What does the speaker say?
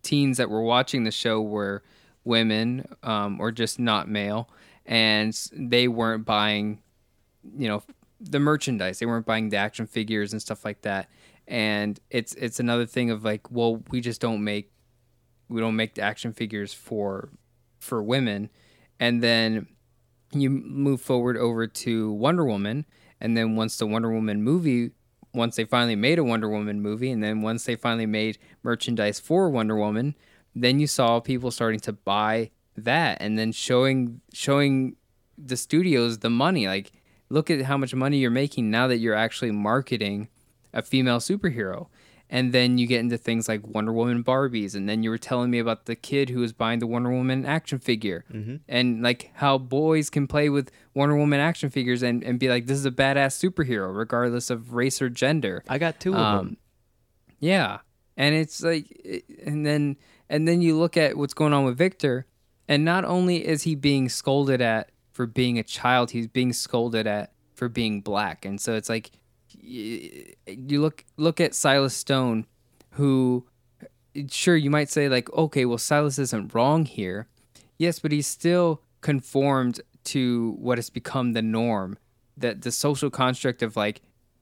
teens that were watching the show were. Women um, or just not male, and they weren't buying, you know, the merchandise. They weren't buying the action figures and stuff like that. And it's it's another thing of like, well, we just don't make, we don't make the action figures for for women. And then you move forward over to Wonder Woman. and then once the Wonder Woman movie, once they finally made a Wonder Woman movie, and then once they finally made merchandise for Wonder Woman, then you saw people starting to buy that and then showing showing the studios the money like look at how much money you're making now that you're actually marketing a female superhero and then you get into things like Wonder Woman Barbies and then you were telling me about the kid who was buying the Wonder Woman action figure mm-hmm. and like how boys can play with Wonder Woman action figures and and be like this is a badass superhero regardless of race or gender i got two of them um, yeah and it's like it, and then and then you look at what's going on with Victor and not only is he being scolded at for being a child he's being scolded at for being black and so it's like you look look at Silas Stone who sure you might say like okay well Silas isn't wrong here yes but he's still conformed to what has become the norm that the social construct of like